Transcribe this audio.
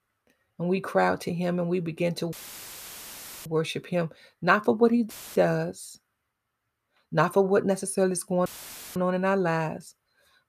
and we cry out to Him and we begin to worship Him, not for what He does, not for what necessarily is going on in our lives,